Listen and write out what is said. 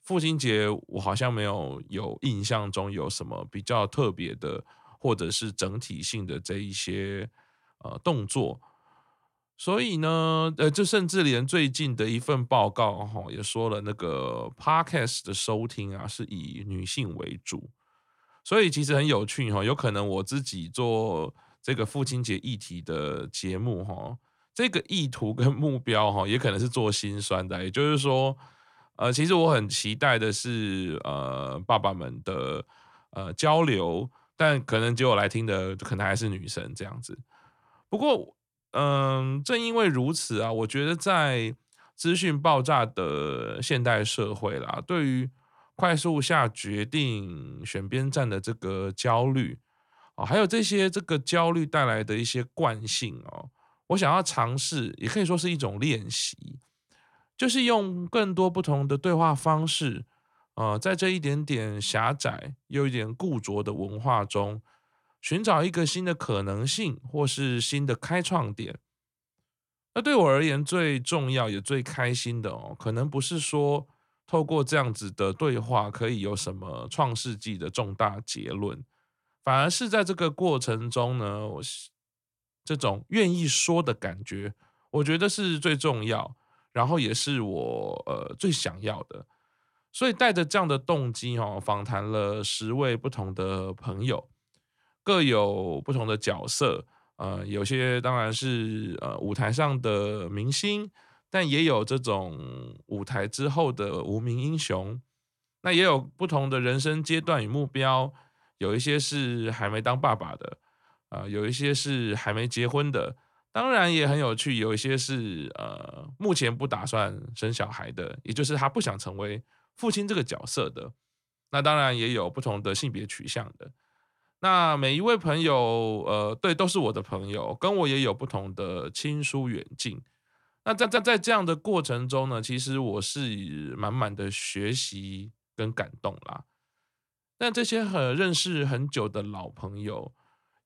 父亲节，我好像没有有印象中有什么比较特别的，或者是整体性的这一些呃动作。所以呢，呃，就甚至连最近的一份报告哈，也说了那个 podcast 的收听啊，是以女性为主。所以其实很有趣哈，有可能我自己做这个父亲节议题的节目哈，这个意图跟目标哈，也可能是做心酸的，也就是说。呃，其实我很期待的是，呃，爸爸们的呃交流，但可能接我来听的可能还是女生这样子。不过，嗯、呃，正因为如此啊，我觉得在资讯爆炸的现代社会啦，对于快速下决定、选边站的这个焦虑啊、哦，还有这些这个焦虑带来的一些惯性哦，我想要尝试，也可以说是一种练习。就是用更多不同的对话方式，呃，在这一点点狭窄又一点固着的文化中，寻找一个新的可能性，或是新的开创点。那对我而言，最重要也最开心的哦，可能不是说透过这样子的对话可以有什么创世纪的重大结论，反而是在这个过程中呢，我这种愿意说的感觉，我觉得是最重要。然后也是我呃最想要的，所以带着这样的动机哦，访谈了十位不同的朋友，各有不同的角色，呃，有些当然是呃舞台上的明星，但也有这种舞台之后的无名英雄，那也有不同的人生阶段与目标，有一些是还没当爸爸的，啊、呃，有一些是还没结婚的。当然也很有趣，有一些是呃，目前不打算生小孩的，也就是他不想成为父亲这个角色的。那当然也有不同的性别取向的。那每一位朋友，呃，对，都是我的朋友，跟我也有不同的亲疏远近。那在这样的过程中呢，其实我是满满的学习跟感动啦。但这些很认识很久的老朋友。